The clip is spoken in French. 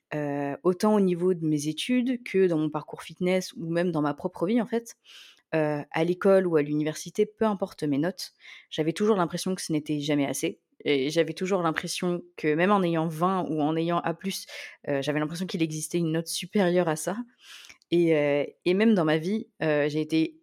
euh, autant au niveau de mes études que dans mon parcours fitness ou même dans ma propre vie, en fait. Euh, à l'école ou à l'université, peu importe mes notes, j'avais toujours l'impression que ce n'était jamais assez. et J'avais toujours l'impression que même en ayant 20 ou en ayant A, euh, j'avais l'impression qu'il existait une note supérieure à ça. Et, euh, et même dans ma vie, euh, j'ai été